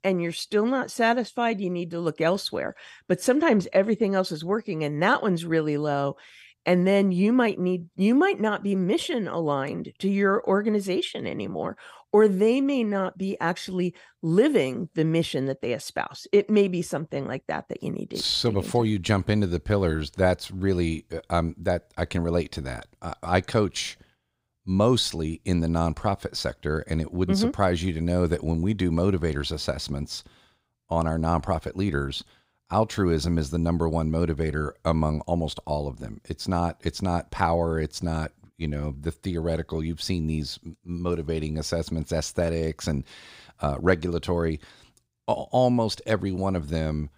and you're still not satisfied, you need to look elsewhere. But sometimes everything else is working and that one's really low and then you might need you might not be mission aligned to your organization anymore or they may not be actually living the mission that they espouse. It may be something like that that you need to So change. before you jump into the pillars, that's really um that I can relate to that. I coach mostly in the nonprofit sector and it wouldn't mm-hmm. surprise you to know that when we do motivators assessments on our nonprofit leaders altruism is the number one motivator among almost all of them it's not it's not power it's not you know the theoretical you've seen these motivating assessments aesthetics and uh, regulatory o- almost every one of them